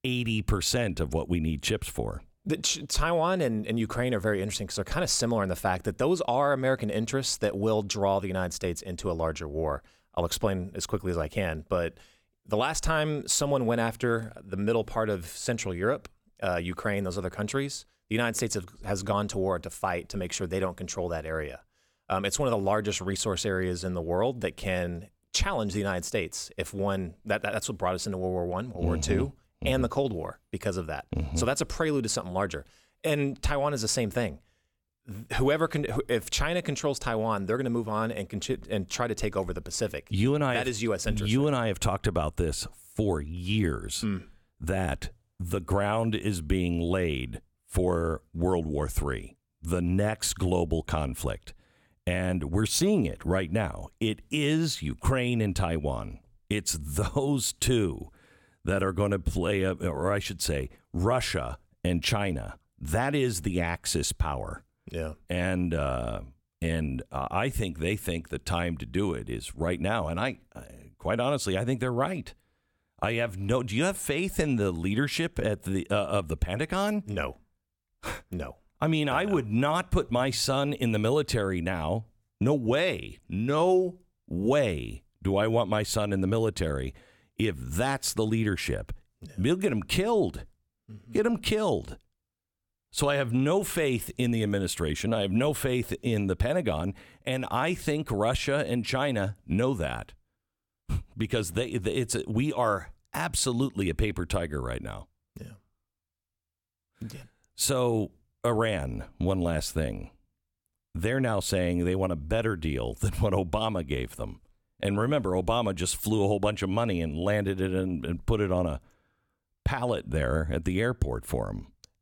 eighty percent of what we need chips for. The Ch- Taiwan and, and Ukraine are very interesting because they're kind of similar in the fact that those are American interests that will draw the United States into a larger war. I'll explain as quickly as I can. But the last time someone went after the middle part of Central Europe, uh, Ukraine, those other countries, the United States have, has gone to war to fight to make sure they don't control that area. Um, it's one of the largest resource areas in the world that can challenge the United States. If one, that that's what brought us into World War One, World mm-hmm. War II and the Cold War, because of that, mm-hmm. so that's a prelude to something larger. And Taiwan is the same thing. Whoever, can, if China controls Taiwan, they're going to move on and, conti- and try to take over the Pacific. You and I—that is U.S. interest. You and I have talked about this for years. Mm. That the ground is being laid for World War III, the next global conflict, and we're seeing it right now. It is Ukraine and Taiwan. It's those two. That are going to play, or I should say, Russia and China. That is the axis power. Yeah, and uh, and uh, I think they think the time to do it is right now. And I, I, quite honestly, I think they're right. I have no. Do you have faith in the leadership at the uh, of the Pentagon? No, no. I mean, I, I would not put my son in the military now. No way. No way do I want my son in the military. If that's the leadership, we'll yeah. get them killed. Mm-hmm. Get them killed. So I have no faith in the administration. I have no faith in the Pentagon, and I think Russia and China know that because they—it's—we are absolutely a paper tiger right now. Yeah. yeah. So Iran, one last thing: they're now saying they want a better deal than what Obama gave them. And remember, Obama just flew a whole bunch of money and landed it and, and put it on a pallet there at the airport for him